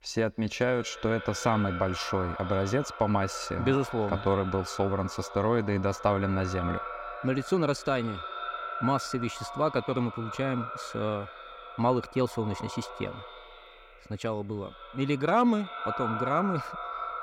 все отмечают, что это самый большой образец по массе, Безусловно. который был собран с астероида и доставлен на Землю. На лицо нарастание массы вещества, которые мы получаем с малых тел Солнечной системы. Сначала было миллиграммы, потом граммы,